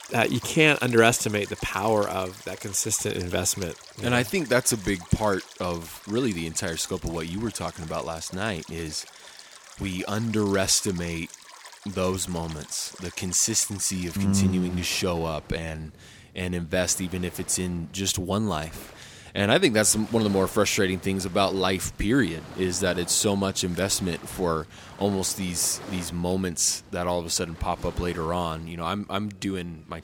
uh, you can't underestimate the power of that consistent investment you know? and i think that's a big part of really the entire scope of what you were talking about last night is we underestimate those moments the consistency of continuing mm. to show up and and invest even if it's in just one life. And I think that's one of the more frustrating things about life period is that it's so much investment for almost these these moments that all of a sudden pop up later on. You know, I'm I'm doing my